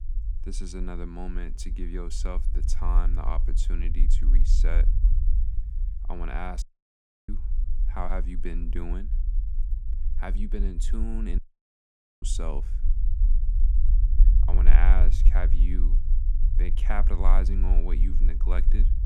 This is another moment to give yourself the time, the opportunity to reset. I want to ask, you? How have you been doing? Have you been in tune and yourself? I want to ask, have you been capitalizing on what you've neglected?